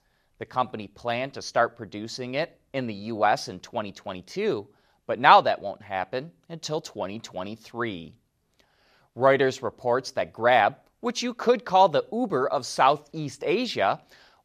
The company planned to start producing it in the U.S. in 2022. But now that won't happen until 2023. Reuters reports that Grab, which you could call the Uber of Southeast Asia,